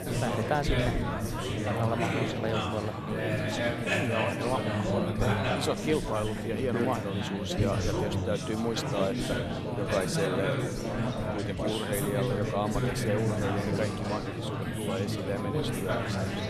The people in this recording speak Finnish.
lähdetään sinne parhaalla mahdollisella joukkueella niinkin kisoihin. Niin, ja on, ne onhan ne isot kilpailut ja hieno Kyllä. mahdollisuus, ja, ja tietysti täytyy muistaa, että jokaiselle kuitenkin urheilijalle, joka ammatikseen urheilija, niin kaikki mahdollisuudet tulla esille ja menestyä, niin sehän